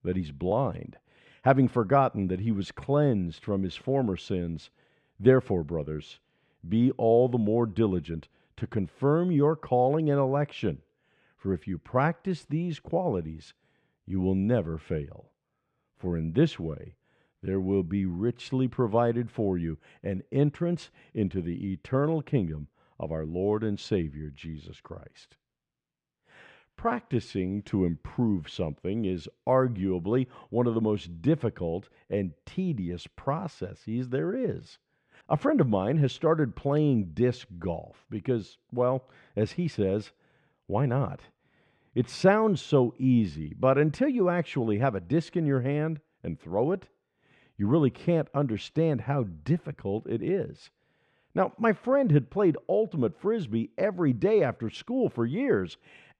that he's blind. Having forgotten that he was cleansed from his former sins, therefore, brothers, be all the more diligent to confirm your calling and election. For if you practice these qualities, you will never fail. For in this way, there will be richly provided for you an entrance into the eternal kingdom of our Lord and Savior Jesus Christ. Practicing to improve something is arguably one of the most difficult and tedious processes there is. A friend of mine has started playing disc golf because, well, as he says, why not? It sounds so easy, but until you actually have a disc in your hand and throw it, you really can't understand how difficult it is. Now, my friend had played Ultimate Frisbee every day after school for years.